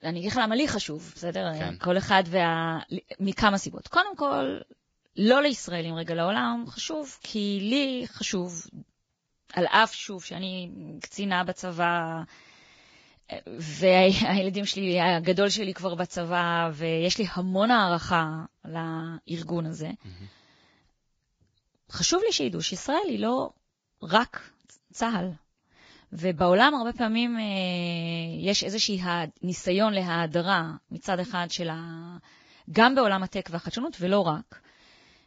אני אגיד לך למה לי חשוב, בסדר? כן. כל אחד וה... מכמה סיבות. קודם כול, לא לישראלים רגע לעולם, חשוב, כי לי חשוב, על אף שוב שאני קצינה בצבא, והילדים שלי, הגדול שלי כבר בצבא, ויש לי המון הערכה לארגון הזה. Mm-hmm. חשוב לי שידעו שישראל היא לא רק צה"ל. ובעולם הרבה פעמים אה, יש איזשהו ניסיון להאדרה מצד אחד של ה... גם בעולם הטק והחדשנות, ולא רק.